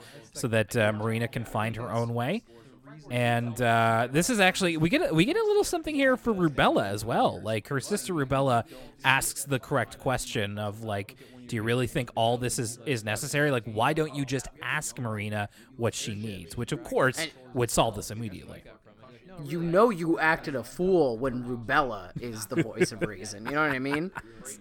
so that uh, Marina can find her own way. And uh, this is actually we get we get a little something here for Rubella as well. Like her sister Rubella asks the correct question of like. Do you really think all this is, is necessary? Like why don't you just ask Marina what she needs, which of course and, would solve this immediately. You know you acted a fool when Rubella is the voice of reason. You know what I mean? It's